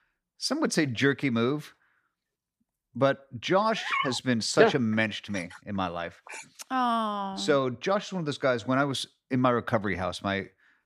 some would say jerky move, but Josh has been such a mensch to me in my life. Aww. So Josh is one of those guys, when I was in my recovery house, my